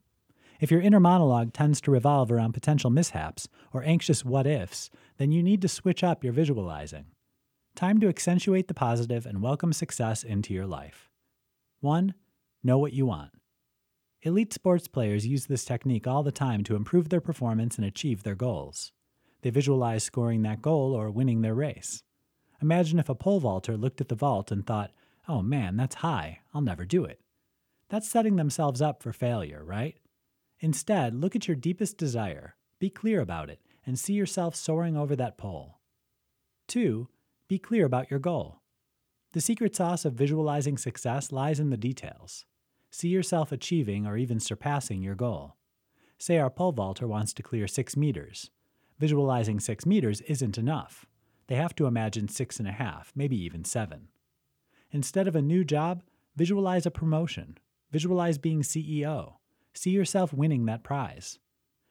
If your inner monologue tends to revolve around potential mishaps or anxious what ifs, then you need to switch up your visualizing. Time to accentuate the positive and welcome success into your life. 1. Know what you want. Elite sports players use this technique all the time to improve their performance and achieve their goals. They visualize scoring that goal or winning their race. Imagine if a pole vaulter looked at the vault and thought, oh man, that's high, I'll never do it. That's setting themselves up for failure, right? Instead, look at your deepest desire, be clear about it, and see yourself soaring over that pole. 2. Be clear about your goal. The secret sauce of visualizing success lies in the details. See yourself achieving or even surpassing your goal. Say our pole vaulter wants to clear six meters. Visualizing six meters isn't enough. They have to imagine six and a half, maybe even seven. Instead of a new job, visualize a promotion, visualize being CEO, see yourself winning that prize.